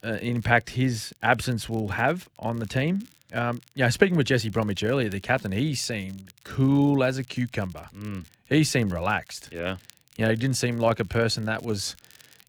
impact his absence will have on the team. Um, you know, speaking with Jesse Bromwich earlier, the captain, he seemed cool as a cucumber. Mm. He seemed relaxed. Yeah, you know, he didn't seem like a person that was